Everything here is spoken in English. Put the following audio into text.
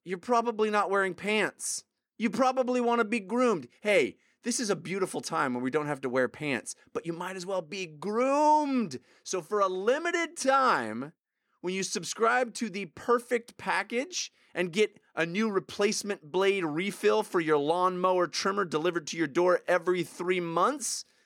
you're probably not wearing pants. You probably want to be groomed. Hey this is a beautiful time when we don't have to wear pants but you might as well be groomed so for a limited time when you subscribe to the perfect package and get a new replacement blade refill for your lawnmower trimmer delivered to your door every three months